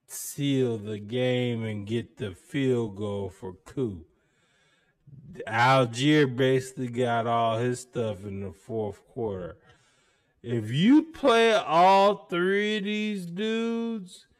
seal the game and get the field goal for coup algier basically got all his stuff in the fourth quarter if you play all three of these dudes